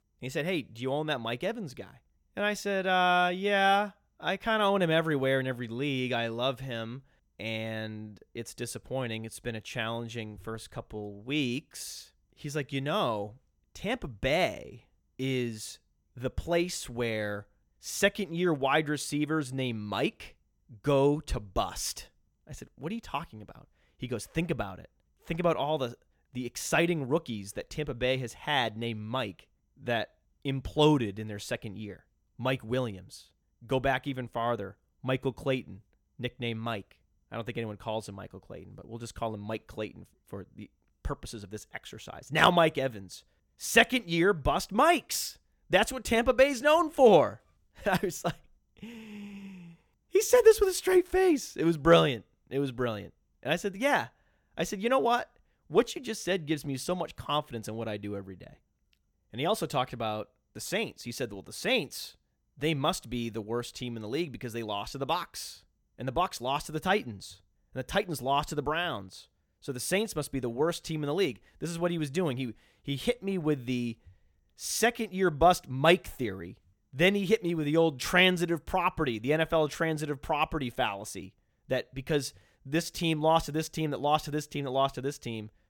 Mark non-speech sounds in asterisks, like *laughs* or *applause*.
He said, "Hey, do you own that Mike Evans guy?" And I said, "Uh, yeah, I kind of own him everywhere in every league. I love him, and it's disappointing. It's been a challenging first couple weeks." He's like, "You know, Tampa Bay is the place where second-year wide receivers named Mike go to bust." I said, what are you talking about? He goes, think about it. Think about all the, the exciting rookies that Tampa Bay has had named Mike that imploded in their second year. Mike Williams. Go back even farther. Michael Clayton, nicknamed Mike. I don't think anyone calls him Michael Clayton, but we'll just call him Mike Clayton for the purposes of this exercise. Now Mike Evans. Second year bust Mike's. That's what Tampa Bay's known for. *laughs* I was like He said this with a straight face. It was brilliant. It was brilliant. And I said, "Yeah. I said, you know what? What you just said gives me so much confidence in what I do every day." And he also talked about the Saints. He said, "Well, the Saints, they must be the worst team in the league because they lost to the Bucks. And the Bucks lost to the Titans. And the Titans lost to the Browns. So the Saints must be the worst team in the league." This is what he was doing. He he hit me with the second-year bust Mike theory. Then he hit me with the old transitive property, the NFL transitive property fallacy. That because this team lost to this team, that lost to this team, that lost to this team,